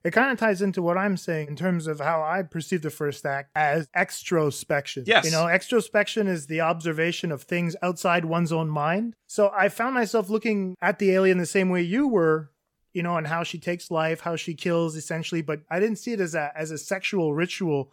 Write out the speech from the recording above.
it kind of ties into what I'm saying in terms of how I perceive the first act as extrospection. Yes. You know, extrospection is the observation of things outside one's own mind. So I found myself looking at the alien the same way you were, you know, and how she takes life, how she kills, essentially, but I didn't see it as a as a sexual ritual